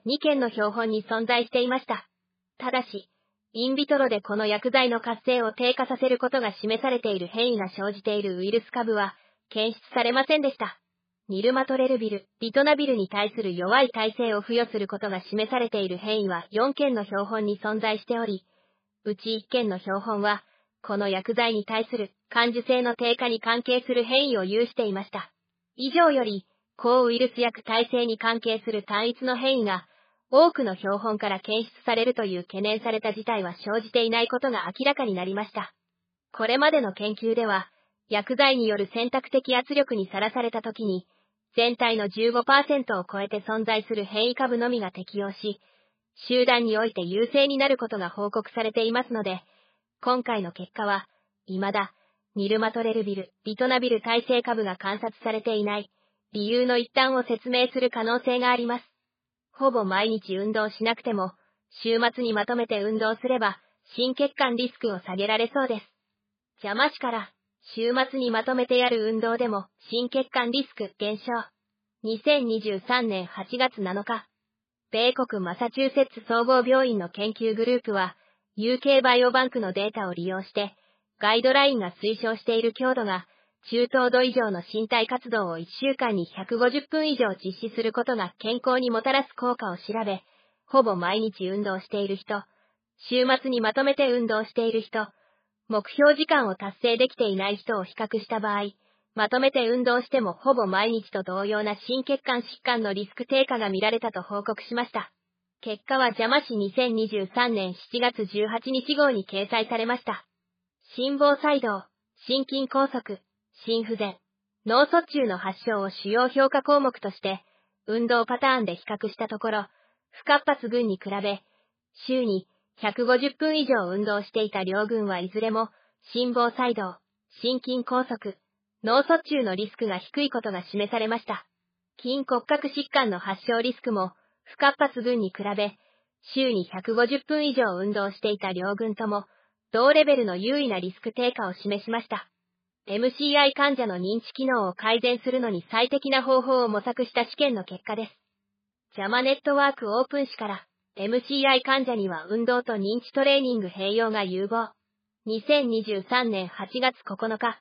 件の標本に存在していましたただしインビトロでこの薬剤の活性を低下させることが示されている変異が生じているウイルス株は検出されませんでしたニルマトレルビル・リトナビルに対する弱い耐性を付与することが示されている変異は4件の標本に存在しておりうち1件の標本はこの薬剤に対する感受性の低下に関係する変異を有していました以上より抗ウイルス薬耐性に関係する単一の変異が多くの標本から検出されるという懸念された事態は生じていないことが明らかになりましたこれまでの研究では薬剤による選択的圧力にさらされた時に全体の15%を超えて存在する変異株のみが適応し集団において優勢になることが報告されていますので今回の結果は未だニルルル・ルマトレルビルリトレビビリナ耐性株が観察されていない理由の一端を説明する可能性がありますほぼ毎日運動しなくても週末にまとめて運動すれば心血管リスクを下げられそうです邪魔しから週末にまとめてやる運動でも心血管リスク減少2023年8月7日米国マサチューセッツ総合病院の研究グループは UK バイオバンクのデータを利用してガイドラインが推奨している強度が中等度以上の身体活動を1週間に150分以上実施することが健康にもたらす効果を調べほぼ毎日運動している人週末にまとめて運動している人目標時間を達成できていない人を比較した場合まとめて運動してもほぼ毎日と同様な心血管疾患のリスク低下が見られたと報告しました結果はジャマ市2023年7月18日号に掲載されました心房細動心筋梗塞心不全脳卒中の発症を主要評価項目として運動パターンで比較したところ不活発群に比べ週に150分以上運動していた両群はいずれも心房細動心筋梗塞脳卒中のリスクが低いことが示されました筋骨格疾患の発症リスクも不活発群に比べ週に150分以上運動していた両群とも同レベルの優位なリスク低下を示しました MCI 患者の認知機能を改善するのに最適な方法を模索した試験の結果です j a m ネットワークオープン市から MCI 患者には運動と認知トレーニング併用が有望2023年8月9日カ